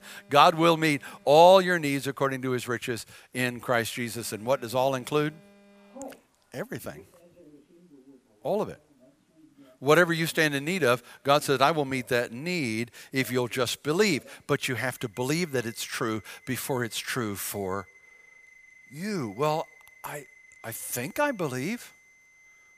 God will meet all your needs according to His riches in Christ Jesus. And what does all include? Everything. All of it. Whatever you stand in need of, God says, "I will meet that need if you'll just believe." But you have to believe that it's true before it's true for you. Well, I, I think I believe.